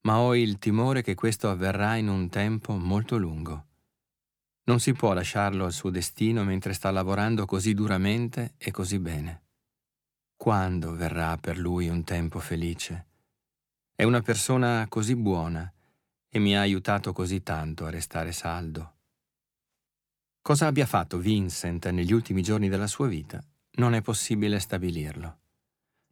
ma ho il timore che questo avverrà in un tempo molto lungo. Non si può lasciarlo al suo destino mentre sta lavorando così duramente e così bene. Quando verrà per lui un tempo felice? È una persona così buona e mi ha aiutato così tanto a restare saldo. Cosa abbia fatto Vincent negli ultimi giorni della sua vita, non è possibile stabilirlo.